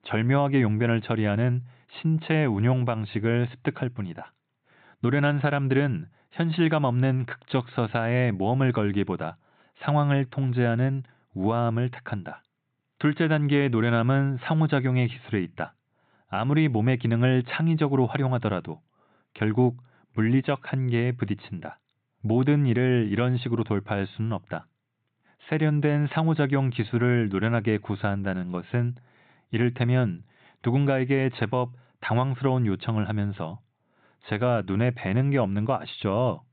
절묘하게 용변을 처리하는 신체 운용 방식을 습득할 뿐이다. 노련한 사람들은 현실감 없는 극적 서사에 모험을 걸기보다 상황을 통제하는 우아함을 택한다. 둘째 단계의 노련함은 상호작용의 기술에 있다. 아무리 몸의 기능을 창의적으로 활용하더라도 결국 물리적 한계에 부딪친다. 모든 일을 이런 식으로 돌파할 수는 없다. 세련된 상호작용 기술을 노련하게 구사한다는 것은 이를테면 누군가에게 제법 당황스러운 요청을 하면서 제가 눈에 뵈는 게 없는 거 아시죠?